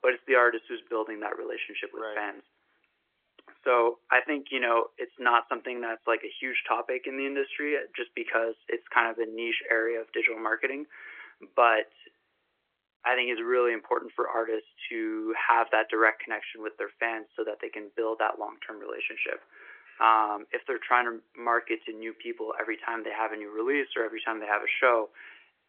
but it's the artist who's building that relationship with right. fans so i think you know it's not something that's like a huge topic in the industry just because it's kind of a niche area of digital marketing but i think it's really important for artists to have that direct connection with their fans so that they can build that long-term relationship um if they're trying to market to new people every time they have a new release or every time they have a show